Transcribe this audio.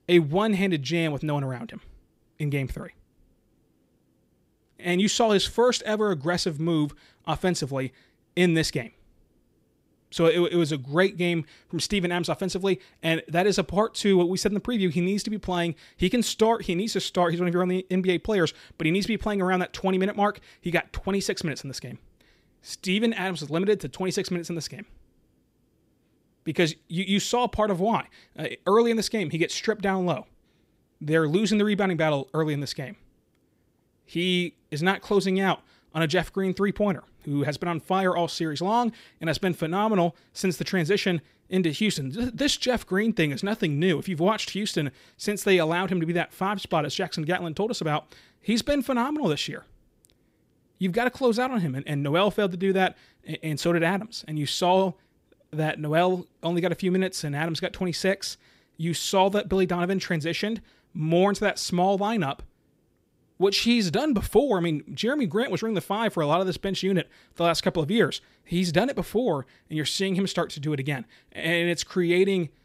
a one-handed jam with no one around him in game 3. And you saw his first ever aggressive move offensively in this game. So it, it was a great game from Steven Adams offensively. And that is a part to what we said in the preview. He needs to be playing. He can start. He needs to start. He's one of your only NBA players, but he needs to be playing around that 20 minute mark. He got 26 minutes in this game. Steven Adams was limited to 26 minutes in this game. Because you, you saw part of why. Uh, early in this game, he gets stripped down low. They're losing the rebounding battle early in this game. He is not closing out on a Jeff Green three pointer. Who has been on fire all series long and has been phenomenal since the transition into Houston? This Jeff Green thing is nothing new. If you've watched Houston since they allowed him to be that five spot, as Jackson Gatlin told us about, he's been phenomenal this year. You've got to close out on him. And Noel failed to do that, and so did Adams. And you saw that Noel only got a few minutes, and Adams got 26. You saw that Billy Donovan transitioned more into that small lineup. Which he's done before. I mean, Jeremy Grant was running the five for a lot of this bench unit the last couple of years. He's done it before, and you're seeing him start to do it again. And it's creating